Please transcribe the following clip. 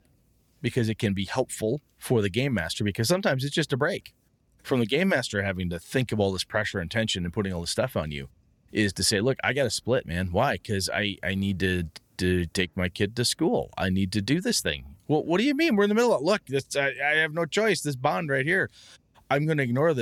because it can be helpful for the game master because sometimes it's just a break. From the game master having to think of all this pressure and tension and putting all this stuff on you is to say, look, I gotta split, man. Why? Because I, I need to to take my kid to school. I need to do this thing. Well, what do you mean? We're in the middle of it. Look, this, I, I have no choice. This bond right here. I'm gonna ignore